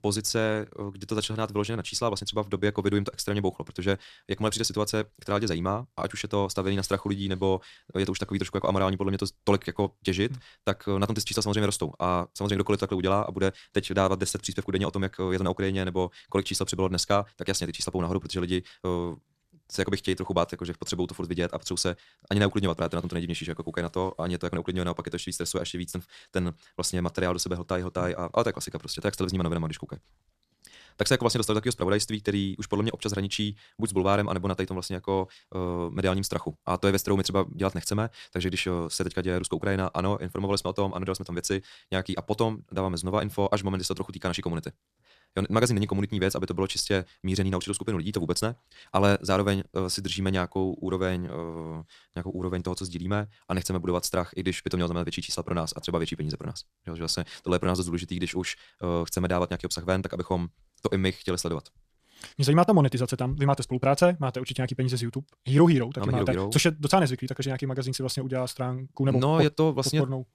pozice, kdy to začalo hnát vyloženě na čísla a vlastně třeba v době covidu jim to extrémně bouchlo, protože jakmile přijde situace, která lidi zajímá, a ať už je to stavený na strachu lidí, nebo je to už takový trošku jako amorální, podle mě to tolik jako těžit, hmm. tak na tom ty čísla samozřejmě rostou. A samozřejmě, kdokoliv to takhle udělá a bude teď dávat 10 příspěvků denně o tom, jak je to na Ukrajině nebo kolik čísla přibylo dneska, tak jasně, ty čísla pou nahoru, protože lidi se jako by trochu bát, že potřebují to furt vidět a potřebují se ani neuklidňovat, právě to je na tom to nejdivnější, že jako koukají na to a ani je to jako neuklidňuje, naopak je to ještě víc stresuje ještě víc ten, ten vlastně materiál do sebe hltají, hltají, a, ale to je klasika prostě, to je jak s televizníma novinama, když koukají. Tak se jako vlastně dostal do takového zpravodajství, který už podle mě občas hraničí buď s bulvárem, anebo na tej tom vlastně jako mediálním strachu. A to je věc, kterou my třeba dělat nechceme. Takže když se teďka děje Rusko-Ukrajina, ano, informovali jsme o tom, ano, dali jsme tam věci nějaký a potom dáváme znova info, až v moment, kdy se to trochu týká naší komunity. Jo, magazín není komunitní věc, aby to bylo čistě mířený na určitou skupinu lidí, to vůbec ne. Ale zároveň si držíme nějakou úroveň, nějakou úroveň toho, co sdílíme a nechceme budovat strach, i když by to mělo znamenat větší čísla pro nás a třeba větší peníze pro nás. že zase vlastně tohle je pro nás dost důležitý, když už uh, chceme dávat nějaký obsah ven, tak abychom to i my chtěli sledovat. Mě zajímá ta monetizace tam. Vy máte spolupráce, máte určitě nějaký peníze z YouTube. Hero Hero taky Máme máte, Hero máte Hero. což je docela nezvyklý, takže nějaký magazín si vlastně udělá stránku nebo No pod, je to vlastně podpornou.